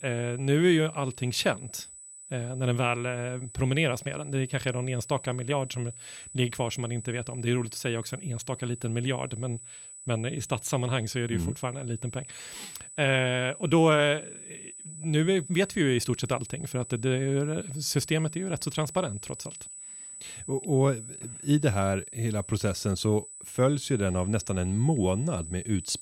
eh, nu är ju allting känt när den väl promeneras med den. Det är kanske är de någon enstaka miljard som ligger kvar som man inte vet om. Det är roligt att säga också en enstaka liten miljard, men, men i statssammanhang så är det ju mm. fortfarande en liten peng. Eh, och då, nu vet vi ju i stort sett allting, för att det, det, systemet är ju rätt så transparent trots allt. Och, och I det här hela processen så följs ju den av nästan en månad med